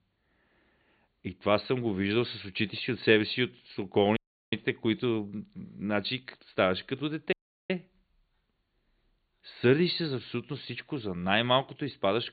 И това съм го виждал с очите си от себе си, от околните, които значи, ставаш като дете. Сърдиш се за абсолютно всичко, за най-малкото изпадаш